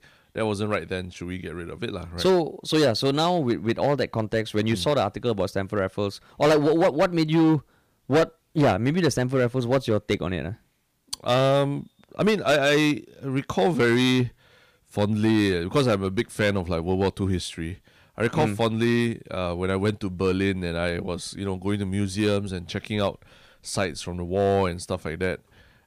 that wasn't right then. Should we get rid of it, right. So so yeah. So now with, with all that context, when hmm. you saw the article about Stanford Raffles, or like what, what what made you, what yeah maybe the Stanford Raffles. What's your take on it, eh? Um. I mean, I, I recall very fondly because I'm a big fan of like World War II history. I recall mm. fondly uh, when I went to Berlin and I was you know going to museums and checking out sites from the war and stuff like that.